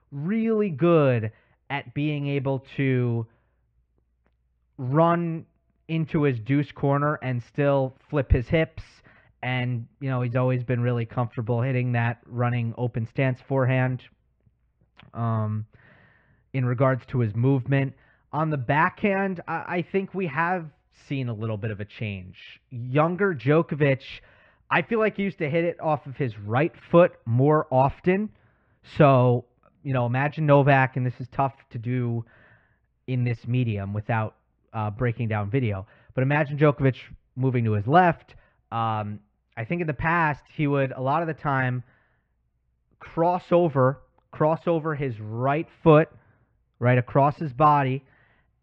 really good at being able to run into his deuce corner and still flip his hips. And you know he's always been really comfortable hitting that running open stance forehand. Um, in regards to his movement on the backhand, I, I think we have seen a little bit of a change. Younger Djokovic. I feel like he used to hit it off of his right foot more often. So, you know, imagine Novak, and this is tough to do in this medium without uh, breaking down video. But imagine Djokovic moving to his left. Um, I think in the past he would a lot of the time cross over, cross over his right foot, right across his body,